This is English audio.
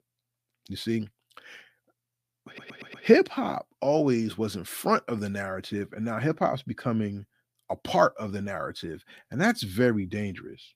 you see hip-hop always was in front of the narrative and now hip-hop's becoming a part of the narrative and that's very dangerous